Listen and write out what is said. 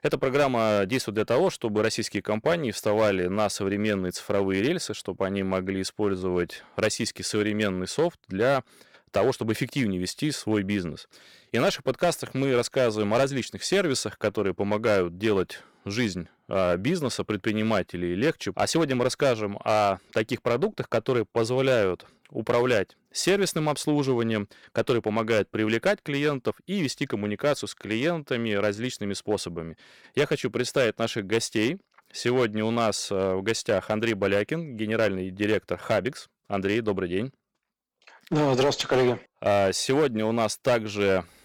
Эта программа действует для того, чтобы российские компании вставали на современные цифровые рельсы, чтобы они могли использовать российский современный софт для того, чтобы эффективнее вести свой бизнес. И в наших подкастах мы рассказываем о различных сервисах, которые помогают делать жизнь бизнеса, предпринимателей легче. А сегодня мы расскажем о таких продуктах, которые позволяют управлять... Сервисным обслуживанием, который помогает привлекать клиентов и вести коммуникацию с клиентами различными способами. Я хочу представить наших гостей. Сегодня у нас в гостях Андрей Балякин, генеральный директор Хабикс. Андрей, добрый день. Да, здравствуйте, коллеги. Сегодня у нас также